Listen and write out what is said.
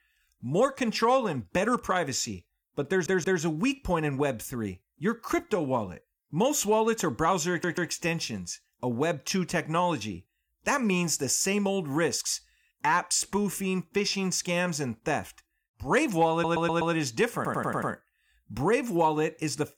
More control and better privacy. But there's a weak point in Web 3. Your crypto wallet. Most wallets are browser extensions, a Web 2 technology. That means the same old risks. App spoofing, phishing scams, and theft. Brave Wallet is different. Brave Wallet is the